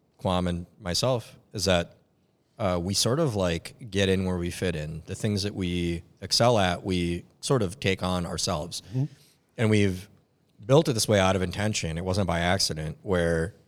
Quam and myself, is that. Uh, we sort of like get in where we fit in. The things that we excel at, we sort of take on ourselves. Mm-hmm. And we've built it this way out of intention. It wasn't by accident, where